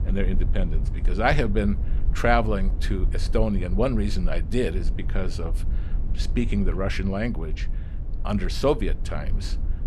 and their independence because I have been traveling to Estonia and one reason I did is because of speaking the Russian language. Under Soviet times,